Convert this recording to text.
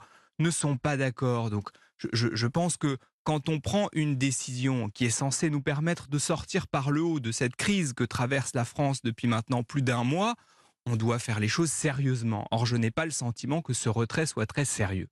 ne sont pas d'accord. Donc, je, je, je pense que quand on prend une décision qui est censée nous permettre de sortir par le haut de cette crise que traverse la France depuis maintenant plus d'un mois, on doit faire les choses sérieusement. Or, je n'ai pas le sentiment que ce retrait soit très sérieux.